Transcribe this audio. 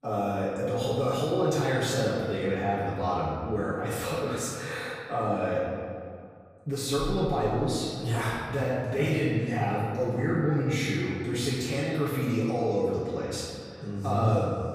uh the, ho- the whole entire setup that they're gonna have in the bottom where i thought it was uh the circle of Bibles, yeah, that they didn't have a weird woman's shoe. There's satanic graffiti all over the place. Mm-hmm. Um,